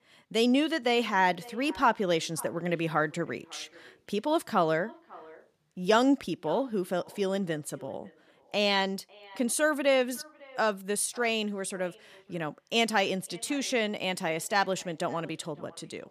they knew that they had three populations that were going to be hard to reach, people of color, young people who feel invincible, and conservatives of the strain who are sort of, you know, anti-institution, anti-establishment, don't want to be told what to do.